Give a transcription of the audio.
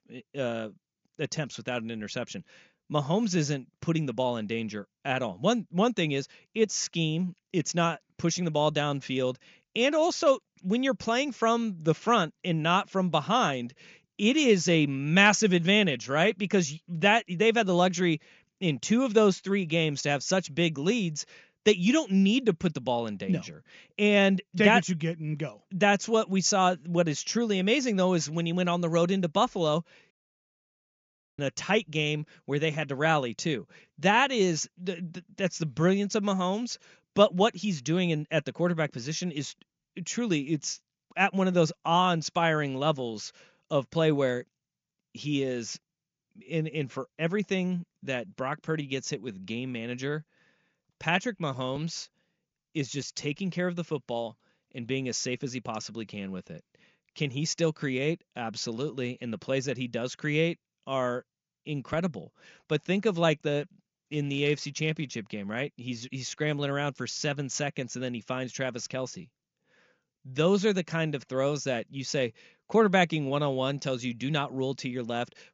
uh, attempts without an interception. Mahomes isn't putting the ball in danger at all. One one thing is it's scheme, it's not pushing the ball downfield. And also when you're playing from the front and not from behind, it is a massive advantage, right? Because that they've had the luxury in two of those three games to have such big leads. That you don't need to put the ball in danger. No. And Take that, what you get and go. That's what we saw. What is truly amazing, though, is when he went on the road into Buffalo, in a tight game where they had to rally too. That is the, the that's the brilliance of Mahomes. But what he's doing in, at the quarterback position is truly it's at one of those awe inspiring levels of play where he is in, in for everything that Brock Purdy gets hit with game manager. Patrick Mahomes is just taking care of the football and being as safe as he possibly can with it. Can he still create? Absolutely. And the plays that he does create are incredible. But think of like the in the AFC Championship game, right? He's he's scrambling around for seven seconds and then he finds Travis Kelsey. Those are the kind of throws that you say quarterbacking one-on-one tells you do not rule to your left,